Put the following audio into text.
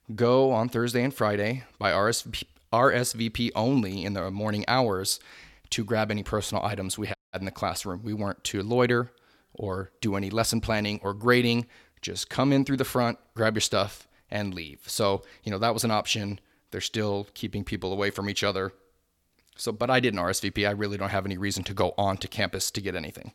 go on Thursday and Friday by RSVP only in the morning hours to grab any personal items we had in the classroom. We weren't to loiter or do any lesson planning or grading, just come in through the front, grab your stuff, and leave. So, you know, that was an option. They're still keeping people away from each other. So, but I didn't RSVP. I really don't have any reason to go on to campus to get anything.